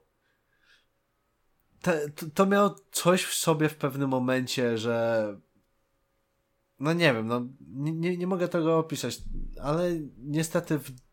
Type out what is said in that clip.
Te, to to miało coś w sobie w pewnym momencie, że no nie wiem, no n- n- nie mogę tego opisać, ale niestety w...